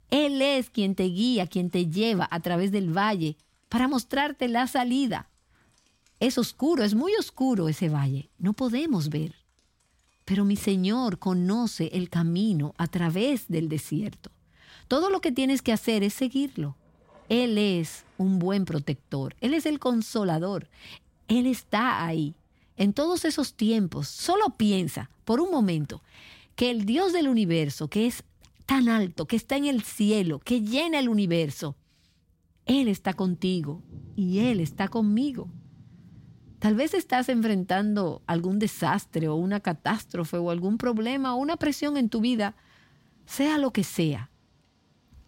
Él es quien te guía, quien te lleva a través del valle para mostrarte la salida. Es oscuro, es muy oscuro ese valle, no podemos ver. Pero mi Señor conoce el camino a través del desierto. Todo lo que tienes que hacer es seguirlo. Él es un buen protector, Él es el consolador, Él está ahí. En todos esos tiempos, solo piensa por un momento que el Dios del universo, que es tan alto, que está en el cielo, que llena el universo, Él está contigo y Él está conmigo. Tal vez estás enfrentando algún desastre o una catástrofe o algún problema o una presión en tu vida, sea lo que sea.